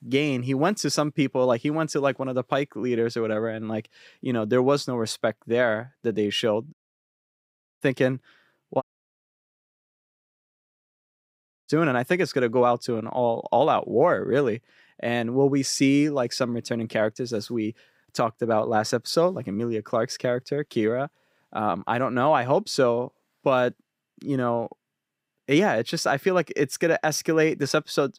gain he went to some people like he went to like one of the pike leaders or whatever and like you know there was no respect there that they showed thinking well soon and i think it's going to go out to an all all out war really and will we see like some returning characters as we talked about last episode like amelia clark's character kira um i don't know i hope so but you know yeah, it's just I feel like it's going to escalate this episode